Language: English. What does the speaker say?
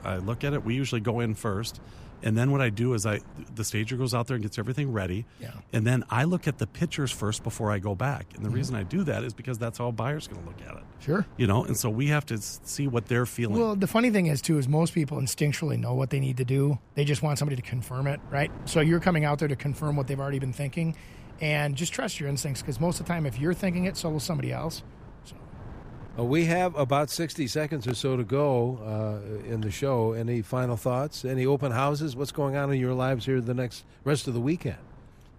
I look at it we usually go in first and then what i do is i the stager goes out there and gets everything ready yeah. and then i look at the pictures first before i go back and the mm-hmm. reason i do that is because that's how a buyer's going to look at it sure you know and so we have to see what they're feeling well the funny thing is too is most people instinctually know what they need to do they just want somebody to confirm it right so you're coming out there to confirm what they've already been thinking and just trust your instincts because most of the time if you're thinking it so will somebody else so we have about 60 seconds or so to go uh, in the show any final thoughts any open houses what's going on in your lives here the next rest of the weekend